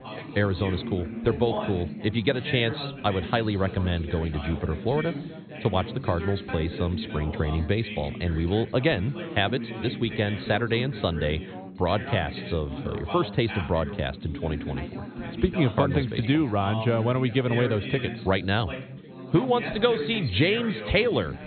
Arizona's cool. They're both cool. If you get a chance, I would highly recommend going to Jupiter, Florida to watch the Cardinals play some spring training baseball. And we will again have it this weekend, Saturday and Sunday, broadcasts of uh, your first taste of broadcast in 2024. Speaking of fun Cardinal things Space to do, Ranj, uh, when are we giving away those tickets? Right now. Who wants to go see James Taylor